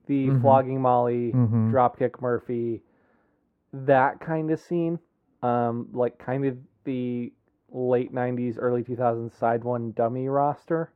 The mm-hmm. Flogging Molly, mm-hmm. Dropkick Murphy, that kind of scene. Um, like, kind of the late 90s, early 2000s side one dummy roster.